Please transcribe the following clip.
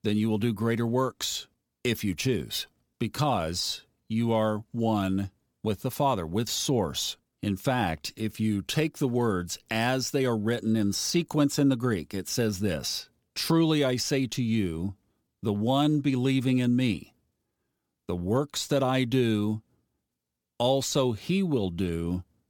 then you will do greater works if you choose, because you are one with the Father, with Source. In fact, if you take the words as they are written in sequence in the Greek, it says this Truly I say to you, the one believing in me, the works that I do, also he will do.